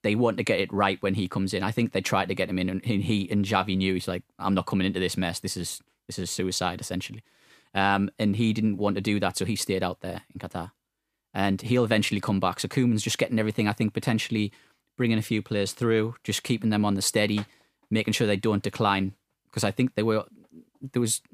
they want to get it right when he comes in. I think they tried to get him in and, and he and Javi knew he's like, I'm not coming into this mess. This is this is suicide essentially. Um and he didn't want to do that, so he stayed out there in Qatar. And he'll eventually come back. So Kuman's just getting everything I think potentially Bringing a few players through, just keeping them on the steady, making sure they don't decline. Because I think they were, there was